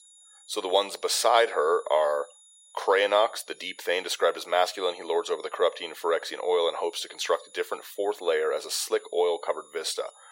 So the ones beside her are. Crayonox, the deep thane described as masculine, he lords over the corrupting Phyrexian oil and hopes to construct a different fourth layer as a slick oil covered vista,